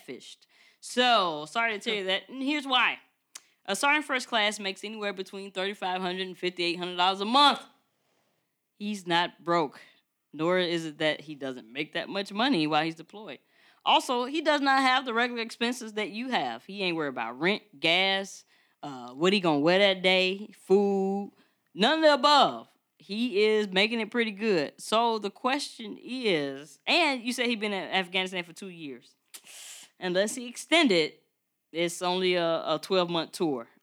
So, sorry to tell you that, and here's why. A in first class makes anywhere between $3,500 and $5,800 a month. He's not broke, nor is it that he doesn't make that much money while he's deployed. Also, he does not have the regular expenses that you have. He ain't worried about rent, gas, uh, what he going to wear that day, food, none of the above. He is making it pretty good. So the question is, and you said he's been in Afghanistan for two years. Unless he extended, it's only a, a 12-month tour.